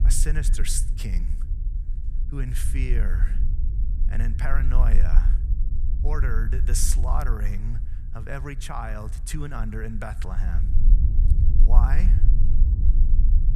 A sinister king who, in fear and in paranoia, ordered the slaughtering of every child to and under in Bethlehem. Why?